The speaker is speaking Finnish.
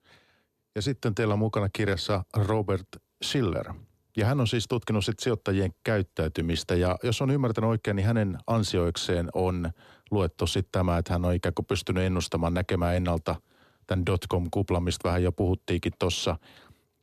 Ja sitten teillä on mukana kirjassa Robert Schiller. Ja hän on siis tutkinut sit sijoittajien käyttäytymistä. Ja jos on ymmärtänyt oikein, niin hänen ansioikseen on luettu sitten tämä, että hän on ikään kuin pystynyt ennustamaan näkemään ennalta tämän dotcom mistä vähän jo puhuttiinkin tuossa